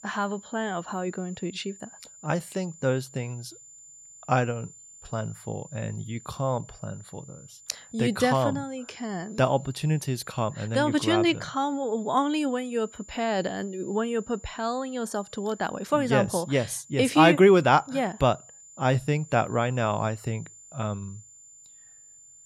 have a plan of how you're going to achieve that. I think those things, I don't plan for and you can't plan for those they you come. definitely can the opportunities come and then the opportunity you them. come only when you're prepared and when you're propelling yourself toward that way for example yes yes, if yes. You, i agree with that yeah. but i think that right now i think um,